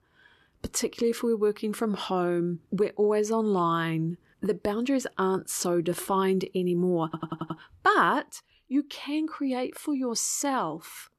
particularly if we're working from home we're always online the boundaries aren't so defined anymore, but you can create for yourself